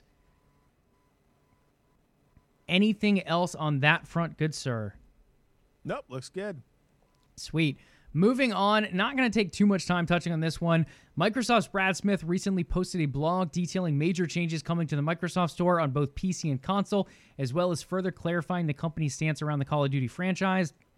Anything else on that front, good sir? Nope, looks good. Sweet. Moving on, not going to take too much time touching on this one. Microsoft's Brad Smith recently posted a blog detailing major changes coming to the Microsoft Store on both PC and console, as well as further clarifying the company's stance around the Call of Duty franchise.